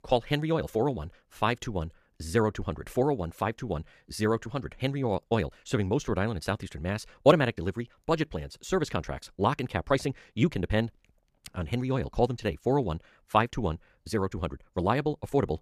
Call Henry Oil, 401 521 0200. 401 521 0200. Henry Oil, serving most Rhode Island and southeastern Mass, automatic delivery, budget plans, service contracts, lock and cap pricing. You can depend on Henry Oil. Call them today, 401 521 0200. Reliable, affordable,